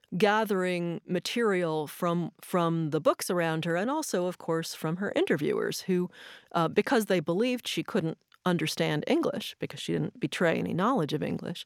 gathering material from from the books around her, and also, of course, from her interviewers, who uh, because they believed she couldn't understand English because she didn't betray any knowledge of English